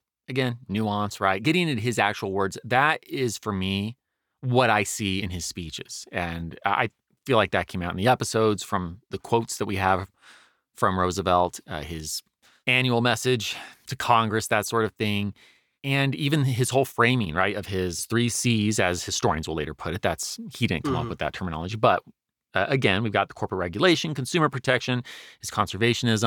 again nuance right getting into his actual words that is for me what i see in his speeches and i feel like that came out in the episodes from the quotes that we have from Roosevelt, uh, his annual message to Congress, that sort of thing, and even his whole framing, right, of his three C's, as historians will later put it—that's he didn't come mm-hmm. up with that terminology. But uh, again, we've got the corporate regulation, consumer protection, his